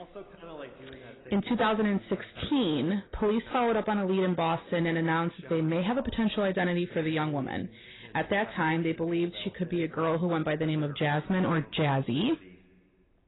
police followed up on a lead in Boston and announced that they may have a potential identity for the young woman. At that time, they believed she could be a girl who went by the name of Jasmine or Jazzy.